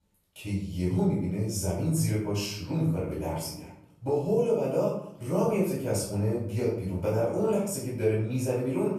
که یهو میبینه زمین زیر پا شروع میکنه به لرزیدن با حول و بلا را میفته که از خونه بیاد بیرون و در اون لحظه که داره میزنه بیرون